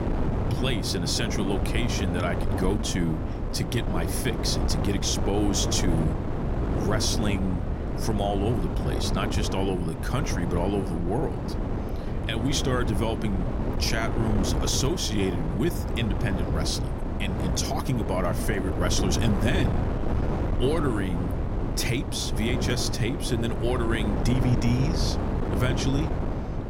place in a central location that I could go to to get my fix and to get exposed to wrestling from all over the place, not just all over the country, but all over the world. And we started developing chat rooms associated with independent wrestling and, and talking about our favorite wrestlers and then ordering tapes vhs tapes and then ordering dvds eventually